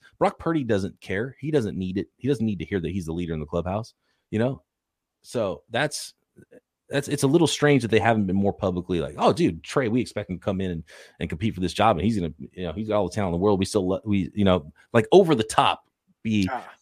Brock Purdy doesn't care. He doesn't need it. He doesn't need to hear that he's the leader in the clubhouse, you know. So that's that's it's a little strange that they haven't been more publicly like, oh dude, Trey, we expect him to come in and, and compete for this job. And he's gonna, you know, he's got all the talent in the world. We still let, we, you know, like over the top be uh,